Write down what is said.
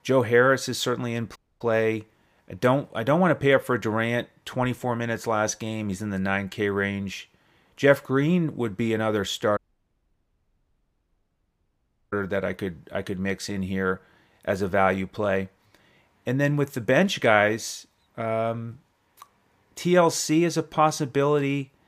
Joe Harris is certainly in play. I don't, I don't want to pay up for Durant. 24 minutes last game. He's in the 9K range. Jeff Green would be another starter that I could, I could mix in here as a value play. And then with the bench guys, um, TLC is a possibility.